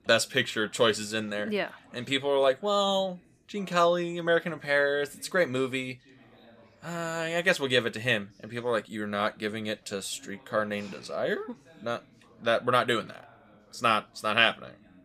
best picture choices in there. Yeah. And people are like, well, Gene Kelly, American in Paris. It's a great movie. Uh, I guess we'll give it to him. And people are like, you're not giving it to Streetcar Named Desire. Not that we're not doing that. It's not. It's not happening.